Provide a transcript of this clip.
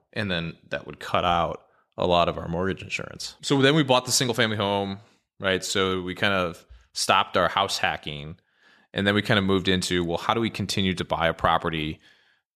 and then that would cut out a lot of our mortgage insurance. So then we bought the single family home, right? So we kind of stopped our house hacking and then we kind of moved into well, how do we continue to buy a property